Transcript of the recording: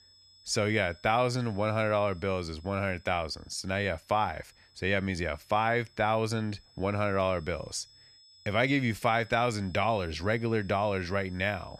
so yeah 1000 100 dollar bills is 100000 so now you have five so yeah it means you have 5000 100 dollar bills if i give you 5000 dollars regular dollars right now